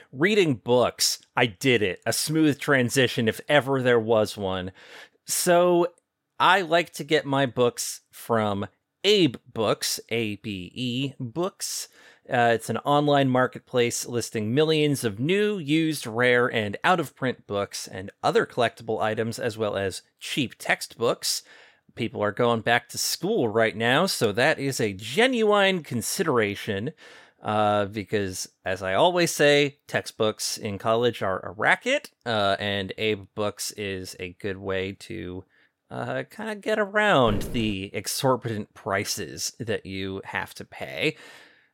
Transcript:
Reading books. I did it. A smooth transition, if ever there was one. So I like to get my books from Abe Books, A B E Books. Uh, it's an online marketplace listing millions of new, used, rare, and out of print books and other collectible items, as well as cheap textbooks. People are going back to school right now, so that is a genuine consideration. Uh, because, as I always say, textbooks in college are a racket, uh, and Abe Books is a good way to uh, kind of get around the exorbitant prices that you have to pay